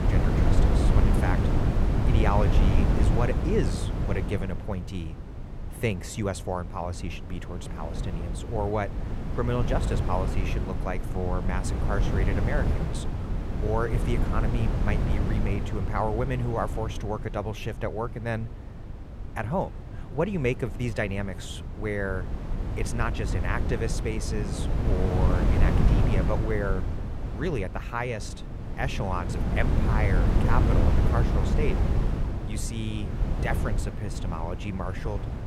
gender justice. When in fact ideology is what is what a given appointee thinks US foreign policy should be towards Palestinians, or what criminal justice policy should look like for mass incarcerated Americans, or if the economy might be remade to empower women who are forced to work a double shift at work and then at home what do you make of these dynamics where it's not just in activist spaces or in academia but where really at the highest echelons of empire and capital in the carceral state you see deference epistemology marshaled